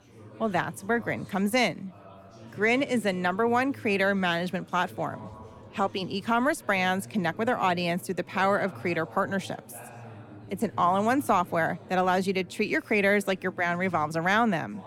well that's where grin comes in grin is the number one creator management platform helping e-commerce brands connect with their audience through the power of creator partnerships it's an all-in-one software that allows you to treat your creators like your brand revolves around them